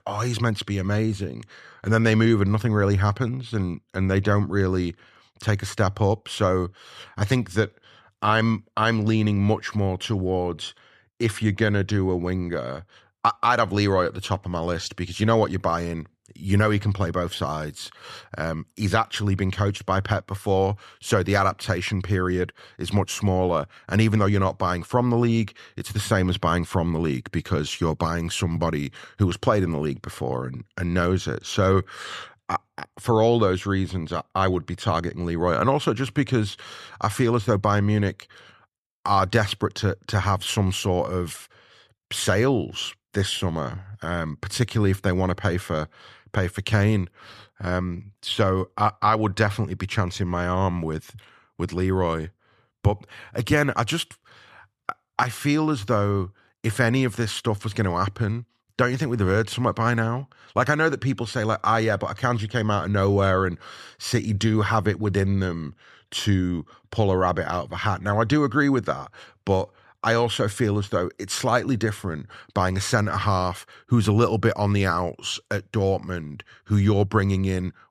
"Oh, he's meant to be amazing," and then they move and nothing really happens, and and they don't really take a step up. So, I think that. I'm I'm leaning much more towards if you're gonna do a winger. I'd have Leroy at the top of my list because you know what you're buying, you know he can play both sides. Um, he's actually been coached by Pep before, so the adaptation period is much smaller. And even though you're not buying from the league, it's the same as buying from the league because you're buying somebody who has played in the league before and, and knows it. So I, for all those reasons, I, I would be targeting Leroy, and also just because I feel as though Bayern Munich are desperate to, to have some sort of sales this summer, um, particularly if they want to pay for pay for Kane. Um, so I, I would definitely be chancing my arm with with Leroy, but again, I just I feel as though if any of this stuff was going to happen. Don't you think we've heard somewhat by now? Like, I know that people say, like, ah, oh, yeah, but you came out of nowhere, and City do have it within them to pull a rabbit out of a hat. Now, I do agree with that, but i also feel as though it's slightly different buying a centre half who's a little bit on the outs at dortmund who you're bringing in